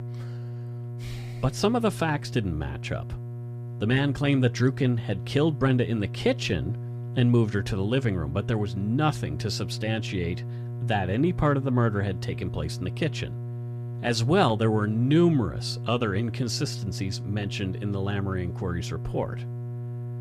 But some of the facts didn't match up. The man claimed that Drukin had killed Brenda in the kitchen and moved her to the living room, but there was nothing to substantiate that any part of the murder had taken place in the kitchen. As well, there were numerous other inconsistencies mentioned in the Lamoury inquiry's report.